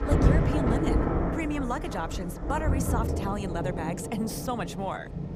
like European linen, premium luggage options, buttery soft Italian leather bags, and so much more.